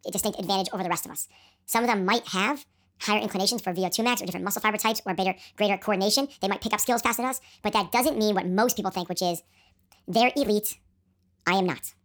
distinct advantage over the rest of us. Some of them might have higher inclinations for vo2 max or different muscle fiber types or better greater coordination they might pick up skills faster than us but that doesn't mean what most people think which is they're elite i am not